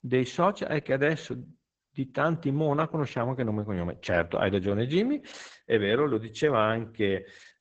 dei social è che adesso di tanti mona conosciamo anche nome e cognome. Certo, hai ragione, Jimmy. È vero, lo diceva anche